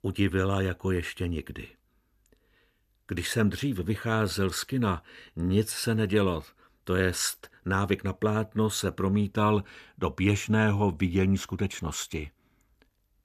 udivila jako ještě nikdy. Když jsem dřív vycházel z kina, nic se nedělo, to jest návyk na plátno se promítal do běžného vidění skutečnosti.